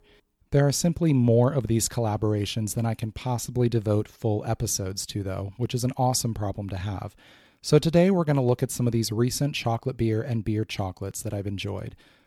There are simply more of these collaborations than I can possibly devote full episodes to, though, which is an awesome problem to have. So today we're going to look at some of these recent chocolate beer and beer chocolates that I've enjoyed.